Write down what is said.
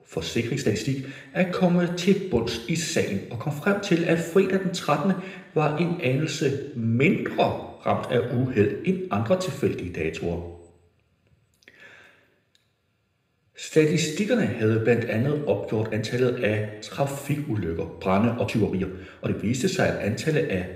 forsikringsstatistik at komme til bunds i sagen og kom frem til, at fredag den 13. var en anelse mindre ramt af uheld end andre tilfældige datoer. Statistikkerne havde blandt andet opgjort antallet af trafikulykker, brænde og tyverier, og det viste sig, at antallet af